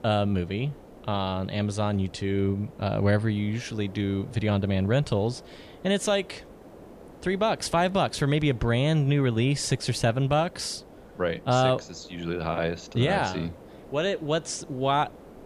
a movie on amazon youtube uh, wherever you usually do video on demand rentals and it's like three bucks five bucks for maybe a brand new release six or seven bucks right uh, six is usually the highest yeah. the what it what's what